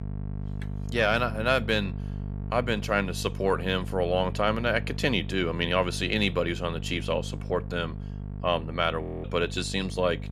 yeah and, I, and i've been I've been trying to support him for a long time, and I continue to. I mean, obviously, anybody who's on the Chiefs, I'll support them, um, no matter what. But it just seems like,